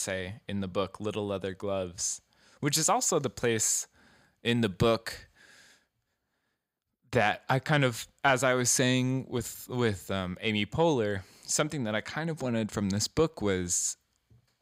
in the book, Little Leather Gloves, which is also the place in the book that I kind of, as I was saying with with um, Amy Poehler, something that I kind of wanted from this book was